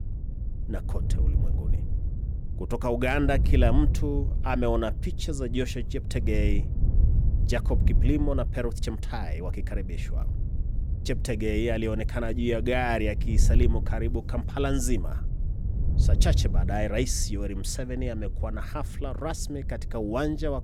na kote ulimwenguni kutoka uganda kila mtu ameona picha za josha cheptegei jacob kiplimo na perot chemtai wakikaribishwa cheptagey aliyeonekana juu ya gari yakiisalimu karibu kampala nzima sa chache baadaye rais yoeri m amekuwa na hafula rasmi katika uwanja wa